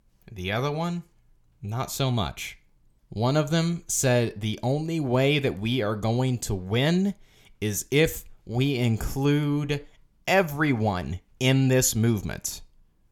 The other one, not so much. One of them said, The only way that we are going to win is if we include everyone in this movement.